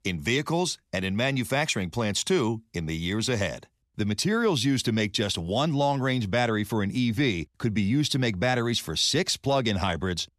in vehicles and in manufacturing plants too in the years ahead the materials used to make just one long range battery for an EV could be used to make batteries for six plug in hybrids